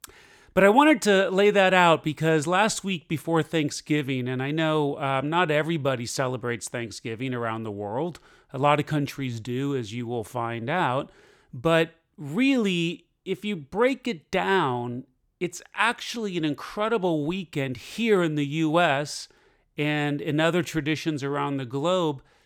But I wanted to lay that out because last week before Thanksgiving, and I know um, not everybody celebrates Thanksgiving around the world. A lot of countries do, as you will find out. But really, if you break it down, it's actually an incredible weekend here in the US and in other traditions around the globe